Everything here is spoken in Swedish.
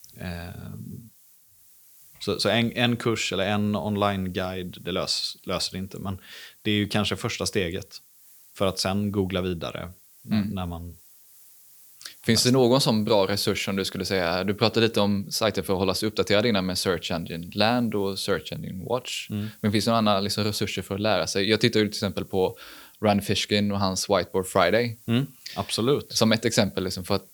Så, så en, en kurs eller en online-guide det löser lös det inte. Men det är ju kanske första steget. För att sen googla vidare. Mm. när man. Finns det någon sån bra resurs som du skulle säga? Du pratade lite om sajter för att hållas uppdaterade innan med Search Engine Land och Search Engine Watch. Mm. Men finns det några andra liksom resurser för att lära sig? Jag tittar ju till exempel på Rand Fishkin och hans Whiteboard Friday. Mm, absolut. Som ett exempel liksom för att